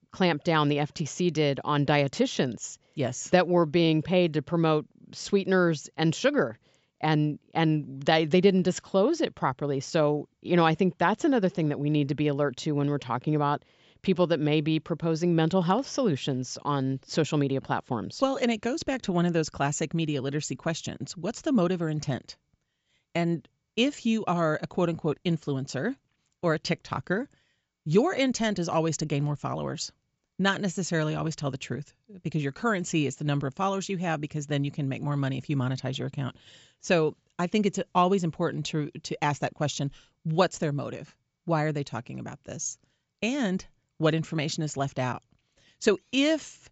clamp down the ftc did on dietitians Yes. That were being paid to promote sweeteners and sugar and and they, they didn't disclose it properly. So, you know, I think that's another thing that we need to be alert to when we're talking about people that may be proposing mental health solutions on social media platforms. Well, and it goes back to one of those classic media literacy questions. What's the motive or intent? And if you are a quote unquote influencer or a TikToker, your intent is always to gain more followers. Not necessarily always tell the truth, because your currency is the number of followers you have because then you can make more money if you monetize your account. so I think it's always important to to ask that question what's their motive? why are they talking about this, and what information is left out so if